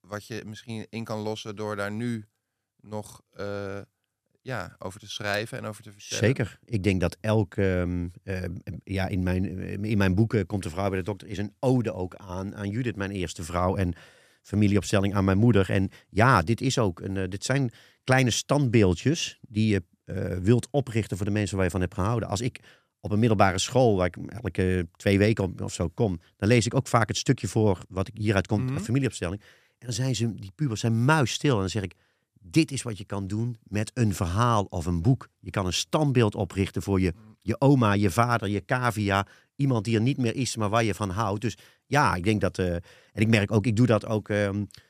wat je misschien in kan lossen door daar nu nog. Uh, ja, over te schrijven en over te vertellen. Zeker. Ik denk dat elk... Um, um, ja, in mijn, in mijn boeken Komt de Vrouw bij de Dokter. Is een ode ook aan. aan Judith, mijn eerste vrouw. En familieopstelling aan mijn moeder. En ja, dit is ook. Een, uh, dit zijn kleine standbeeldjes. die je uh, wilt oprichten voor de mensen waar je van hebt gehouden. Als ik op een middelbare school. waar ik elke twee weken of zo. kom. dan lees ik ook vaak het stukje voor. wat ik hieruit komt. Mm-hmm. familieopstelling. En dan zijn ze. die pubers zijn muisstil. En dan zeg ik. Dit is wat je kan doen met een verhaal of een boek. Je kan een standbeeld oprichten voor je, je oma, je vader, je cavia, iemand die er niet meer is, maar waar je van houdt. Dus ja, ik denk dat, uh, en ik merk ook, ik doe dat ook, um,